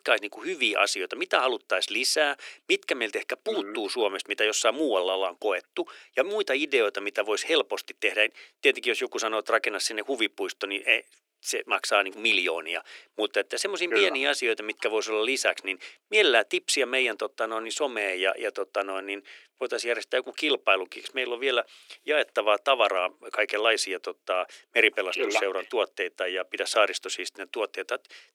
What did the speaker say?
olisi niinku hyviä asioita, mitä haluttaisiin lisää, mitkä meiltä ehkä puuttuu mm. Suomesta, mitä jossain muualla ollaan koettu, ja muita ideoita, mitä voisi helposti tehdä. Tietenkin jos joku sanoo, että rakenna sinne huvipuisto, niin e, se maksaa niin kuin miljoonia, mutta semmoisia pieniä asioita, mitkä voisivat olla lisäksi, niin mielellään tipsia meidän noin, someen ja, ja noin, voitaisiin järjestää joku kilpailukin, koska meillä on vielä jaettavaa tavaraa, kaikenlaisia tota, meripelastusseuran Kyllä. tuotteita ja pidä saaristosiistinen tuotteita. Et